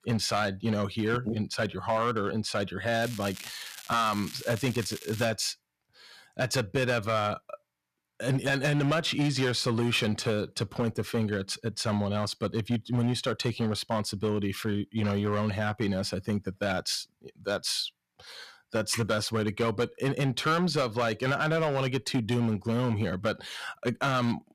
inside, you know, here mm-hmm. inside your heart or inside your head. Like, um, I think it's that's that's a bit of a. And, and and a much easier solution to, to point the finger at, at someone else. But if you, when you start taking responsibility for, you know, your own happiness, I think that that's, that's, that's the best way to go. But in, in terms of like, and I don't want to get too doom and gloom here, but um,